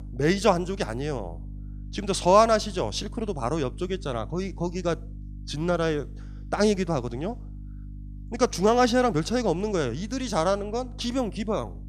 메이저 한족이 아니에요. 지금도 서한아시죠. 실크로도 바로 옆쪽에 있잖아. 거기 거기가 진나라의 땅이기도 하거든요. 그러니까 중앙아시아랑 별 차이가 없는 거예요. 이들이 잘하는 건 기병 기병